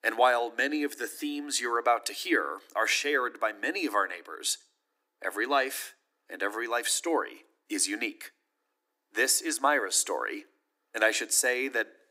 and while many of the themes you're about to hear are shared by many of our neighbors, every life and every life story is unique. This is Myra's story, and I should say that.